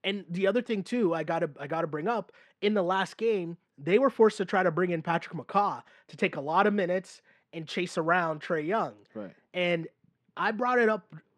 and the other thing too i gotta i gotta bring up in the last game they were forced to try to bring in patrick mccaw to take a lot of minutes and chase around trey young right. and i brought it up